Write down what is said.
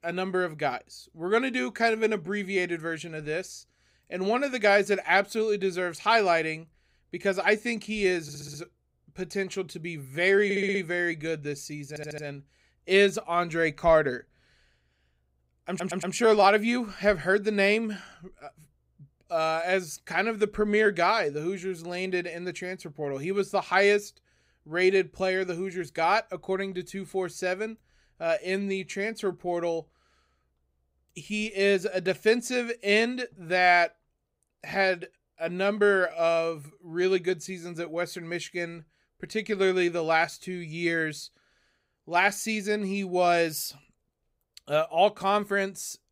a number of guys. We're going to do kind of an abbreviated version of this. And one of the guys that absolutely deserves highlighting, because I think he is potential to be very, very good this season, is Andre Carter. I'm sure a lot of you have heard the name uh, as kind of the premier guy the Hoosiers landed in the transfer portal. He was the highest rated player the Hoosiers got, according to 247 uh, in the transfer portal. He is a defensive end that had a number of really good seasons at Western Michigan, particularly the last two years. Last season, he was. Uh, all conference